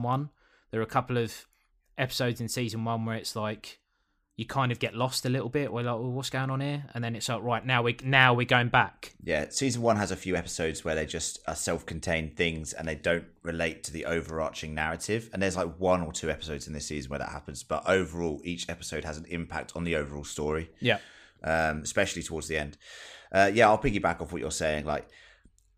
one. There are a couple of episodes in season one where it's like you kind of get lost a little bit, We're like, oh, what's going on here? And then it's like, right now we now we're going back. Yeah, season one has a few episodes where they just are self-contained things and they don't relate to the overarching narrative. And there's like one or two episodes in this season where that happens, but overall, each episode has an impact on the overall story. Yeah, um, especially towards the end. Uh, yeah, I'll piggyback off what you're saying. Like,